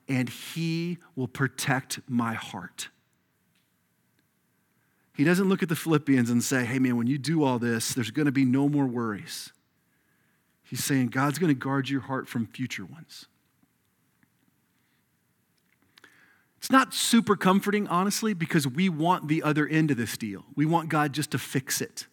and He will protect my heart. He doesn't look at the Philippians and say, Hey man, when you do all this, there's going to be no more worries. He's saying, God's going to guard your heart from future ones. It's not super comforting, honestly, because we want the other end of this deal. We want God just to fix it.